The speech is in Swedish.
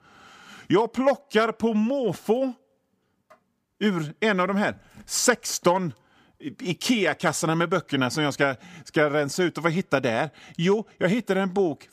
Jag plockar på Mofo ur en av de här 16 IKEA-kassorna med böckerna som jag ska, ska rensa ut. Och vad hittar jag där? Jo, jag hittade en bok